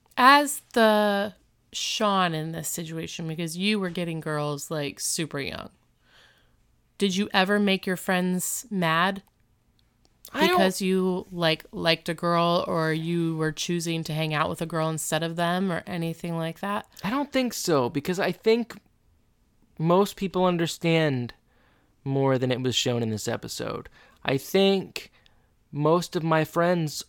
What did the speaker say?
as the Sean in this situation, because you were getting girls like super young, did you ever make your friends mad? because you like liked a girl or you were choosing to hang out with a girl instead of them or anything like that. I don't think so because I think most people understand more than it was shown in this episode. I think most of my friends